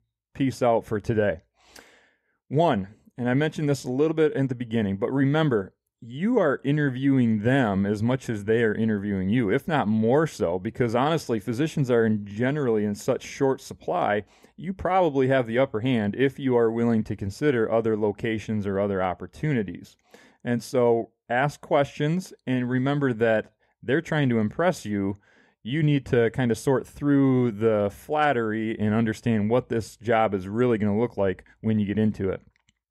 peace out for today. One, and I mentioned this a little bit in the beginning, but remember, you are interviewing them as much as they are interviewing you, if not more so, because honestly, physicians are in generally in such short supply, you probably have the upper hand if you are willing to consider other locations or other opportunities. And so, ask questions and remember that they're trying to impress you. You need to kind of sort through the flattery and understand what this job is really going to look like when you get into it.